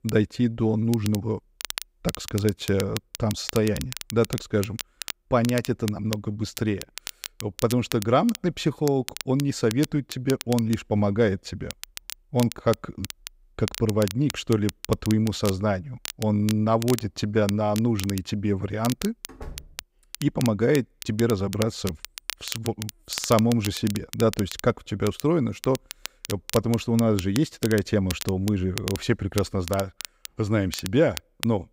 дойти до нужного, так сказать, там состояния, да, так скажем, понять это намного быстрее. Потому что грамотный психолог, он не советует тебе, он лишь помогает тебе. Он как, как проводник, что ли, по твоему сознанию, он наводит тебя на нужные тебе варианты и помогает тебе разобраться в, сво- в самом же себе. Да, то есть как у тебя устроено, что. Потому что у нас же есть такая тема, что мы же все прекрасно зна- знаем себя, ну